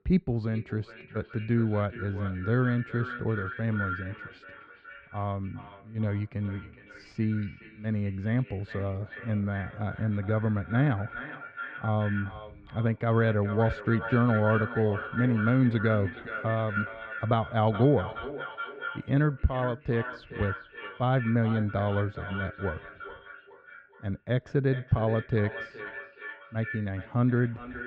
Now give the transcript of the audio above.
people's interest but to do what is in their interest or their family's interest um, you know you can see many examples uh, in the uh, in the government now um i think i read a wall street journal article many moons ago um, about al gore he entered politics with $5 million of net worth and exited politics making a hundred